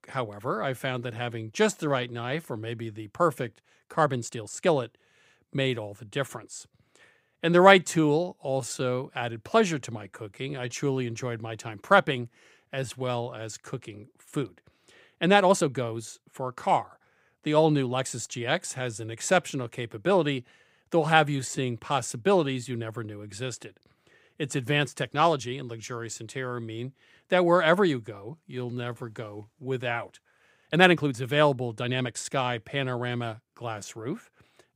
however, I found that having just the right knife or maybe the perfect carbon steel skillet made all the difference. And the right tool also added pleasure to my cooking. I truly enjoyed my time prepping as well as cooking food. And that also goes for a car. The all-new Lexus GX has an exceptional capability that'll have you seeing possibilities you never knew existed. It's advanced technology and luxurious interior mean that wherever you go, you'll never go without. And that includes available dynamic sky panorama glass roof,